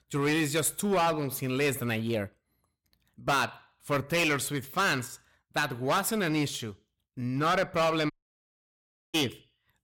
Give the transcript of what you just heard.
to release just two albums in less than a year but for taylor swift fans that wasn't an issue not a problem indeed